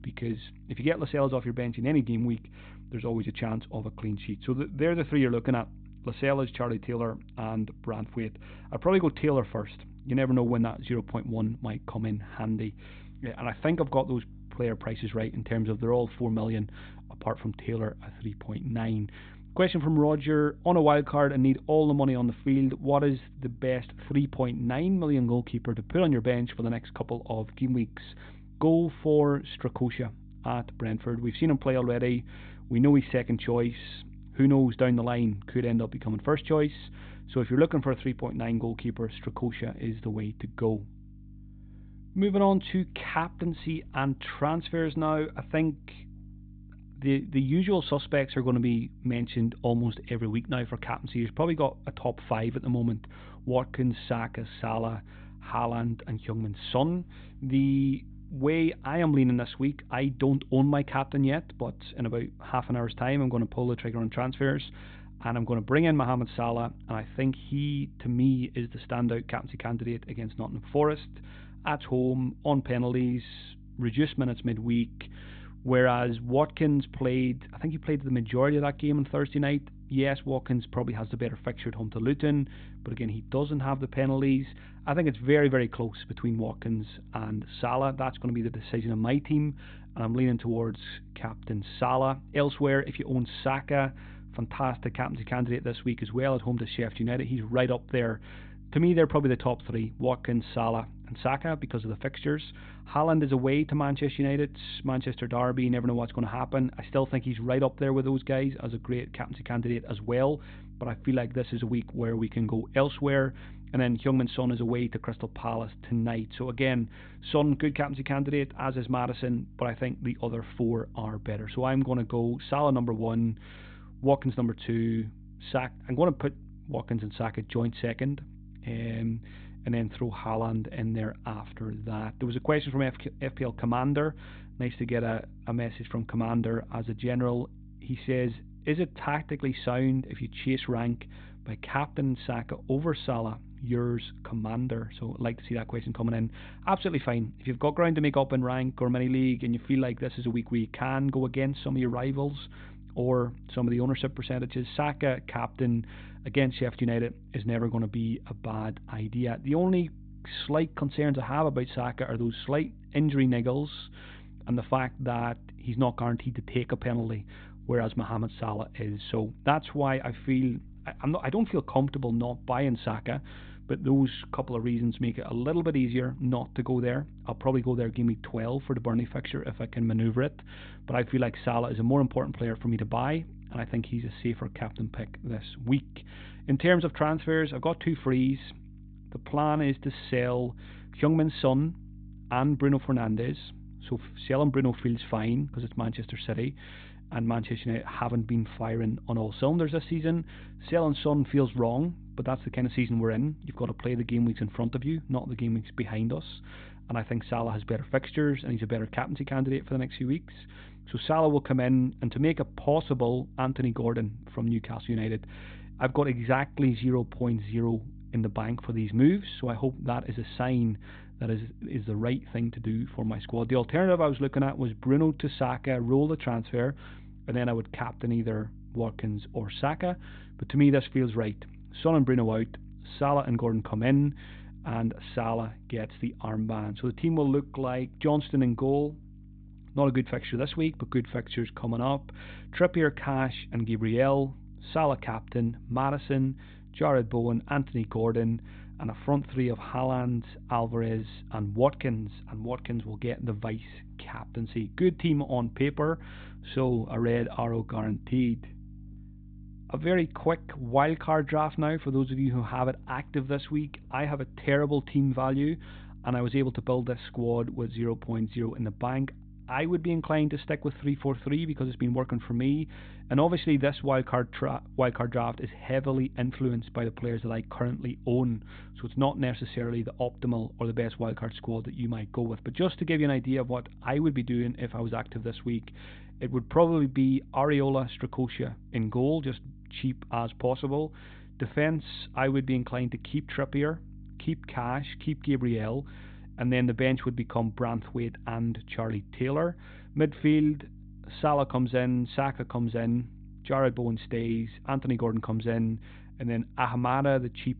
because if you get Lascelles off your bench in any game week, there's always a chance of a clean sheet. So they're the three you're looking at sell is Charlie Taylor and Branthwaite. i would probably go Taylor first. You never know when that 0.1 might come in handy. And I think I've got those player prices right in terms of they're all 4 million apart from Taylor at 3.9. Question from Roger on a wild card and need all the money on the field, what is the best 3.9 million goalkeeper to put on your bench for the next couple of game weeks? Go for Strakosha at Brentford. We've seen him play already, we know he's second choice who Knows down the line could end up becoming first choice. So, if you're looking for a 3.9 goalkeeper, Strakosha is the way to go. Moving on to captaincy and transfers now, I think the the usual suspects are going to be mentioned almost every week now for captaincy. He's probably got a top five at the moment Watkins, Saka, Salah, Haaland, and Hjungman's son. The Way I am leaning this week. I don't own my captain yet, but in about half an hour's time, I'm going to pull the trigger on transfers, and I'm going to bring in Mohamed Salah, and I think he to me is the standout captaincy candidate against Nottingham Forest at home on penalties, reduced minutes midweek. Whereas Watkins played, I think he played the majority of that game on Thursday night. Yes, Watkins probably has the better fixture at home to Luton, but again, he doesn't have the penalties. I think it's very, very close between Watkins and Salah. That's going to be the decision of my team, and I'm leaning towards Captain Salah. Elsewhere, if you own Saka, fantastic captaincy candidate this week as well at home to Sheffield United. He's right up there. To me, they're probably the top three Watkins, Salah and Saka because of the fixtures. Haaland is away to Manchester United, Manchester Derby, you never know what's going to happen. I still think he's right up there with those guys as a great captaincy candidate as well. But I feel like this is a week where we can go elsewhere. And then Heung-Min son is away to Crystal Palace tonight. So again, son, good captaincy candidate, as is Madison, but I think the other four are better. So I'm going to go Salah number one, Watkins number two, Saka. I'm going to put Watkins and Saka joint second. Um, and then throw Haaland in there after that. There was a question from FK, FPL Commander. Nice to get a, a message from Commander as a general. He says, Is it tactically sound if you chase rank by captain Saka over Salah, yours Commander? So like to see that question coming in. Absolutely fine. If you've got ground to make up in rank or mini league and you feel like this is a week where you can go against some of your rivals, or some of the ownership percentages. Saka, captain against Sheffield United, is never going to be a bad idea. The only slight concerns I have about Saka are those slight injury niggles and the fact that he's not guaranteed to take a penalty, whereas Mohamed Salah is. So that's why I feel. I'm not, I don't feel comfortable not buying Saka, but those couple of reasons make it a little bit easier not to go there. I'll probably go there. Give me twelve for the Burnley fixture if I can maneuver it, but I feel like Salah is a more important player for me to buy, and I think he's a safer captain pick this week. In terms of transfers, I've got two frees. The plan is to sell Hyungman's Son and Bruno Fernandes. So selling Bruno feels fine because it's Manchester City, and Manchester United haven't been firing on all cylinders this season. Selling Son feels wrong, but that's the kind of season we're in. You've got to play the game weeks in front of you, not the game weeks behind us. And I think Salah has better fixtures, and he's a better captaincy candidate for the next few weeks. So Salah will come in, and to make a possible Anthony Gordon from Newcastle United, I've got exactly 0.0 in the bank for these moves. So I hope that is a sign. That is is the right thing to do for my squad. The alternative I was looking at was Bruno to Saka, roll the transfer, and then I would captain either Watkins or Saka. But to me, this feels right. Son and Bruno out, Salah and Gordon come in, and Salah gets the armband. So the team will look like Johnston and Goal. Not a good fixture this week, but good fixtures coming up. Trippier, Cash, and Gabriel, Salah captain, Madison jared bowen anthony gordon and a front three of halland alvarez and watkins and watkins will get the vice captaincy good team on paper so a red arrow guaranteed a very quick wild card draft now for those of you who have it active this week i have a terrible team value and i was able to build this squad with 0.0 in the bank i would be inclined to stick with 343 because it's been working for me and obviously this wildcard tra- wild draft is heavily influenced by the players that i currently own so it's not necessarily the optimal or the best wildcard squad that you might go with but just to give you an idea of what i would be doing if i was active this week it would probably be areola Stracotia in goal just cheap as possible defence i would be inclined to keep trippier keep cash keep gabriel and then the bench would become Branthwaite and Charlie Taylor. Midfield, Salah comes in, Saka comes in, Jared Bowen stays, Anthony Gordon comes in, and then Ahamada, the cheap